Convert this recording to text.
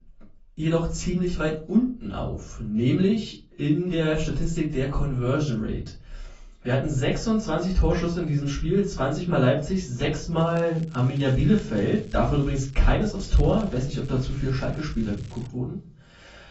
jedoch ziemlich weit unten auf, nämlich in der Statistik der Conversion Rate. Wir hatten 26 Torschüsse in diesem Spiel, 20 Mal Leipzig, 6 Mal Arminia Bielefeld. Davon übrigens keines aufs Tor. Ich weiß nicht, ob da zu viele Schalke-Spieler geguckt wurden.